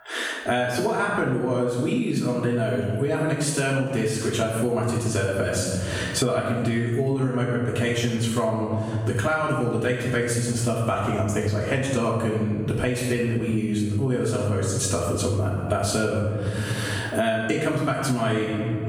so what happened was we use on Linode. We have an external disk which I formatted to ZFS, so that I can do all the remote replications from the cloud of all the databases and stuff, backing up things like HedgeDock and the Paste Bin that we use, and all the other self-hosted stuff that's on that that server. Um, it comes back to my,